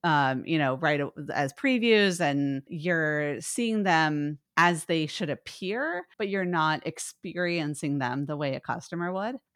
Um, you know right as previews and you're seeing them as they should appear, but you're not experiencing them the way a customer would.